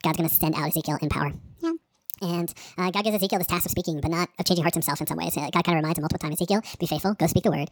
god's going to send out ezekiel in power yeah and uh, god gives ezekiel this task of speaking but not of changing hearts himself in some ways god kind of reminds him multiple times ezekiel be faithful go speak the word